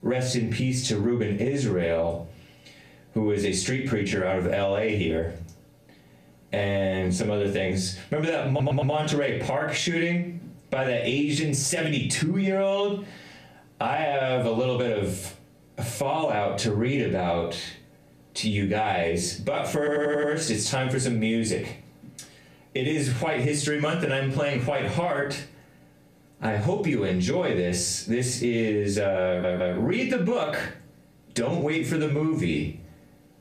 rest in peace to Reuben Israel, who is a street preacher out of LA here, and some other things. Remember that Monterey Park shooting by that Asian 72 year old? I have a little bit of fallout to read about. To you guys. But first, it's time for some music. It is White History Month, and I'm playing White Heart. I hope you enjoy this. This is uh, Read the Book, Don't Wait for the Movie